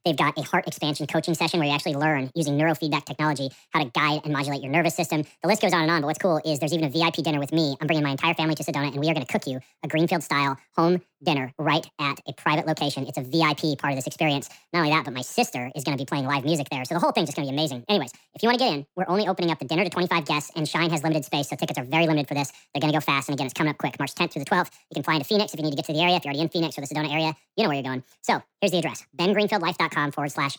They've got a heart expansion coaching session where you actually learn using neurofeedback technology how to guide and modulate your nervous system. The list goes on and on, but what's cool is there's even a VIP dinner with me. I'm bringing my entire family to Sedona and we are going to cook you a Greenfield style home dinner right at a private location. It's a VIP part of this experience. Not only that, but my sister is going to be playing live music there. So the whole thing's just going to be amazing. Anyways, if you want to get in, we're only opening up the dinner to 25 guests and Shine has limited space. So tickets are very limited for this. They're going to go fast, and again, it's coming up quick. March tenth through the twelfth, you can fly into Phoenix if you need to get to the area. If you're already in Phoenix or the Sedona area, you know where you're going. So here's the address: BenGreenfieldLife.com forward slash